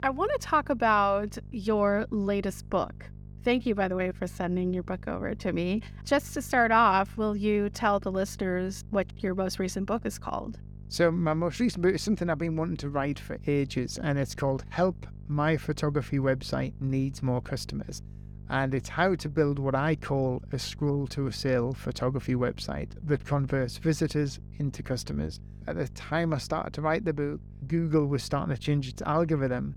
I want to talk about your latest book. Thank you, by the way, for sending your book over to me. Just to start off, will you tell the listeners what your most recent book is called? So, my most recent book is something I've been wanting to write for ages, and it's called Help My Photography Website Needs More Customers. And it's how to build what I call a scroll to a sale photography website that converts visitors into customers. At the time I started to write the book, Google was starting to change its algorithm,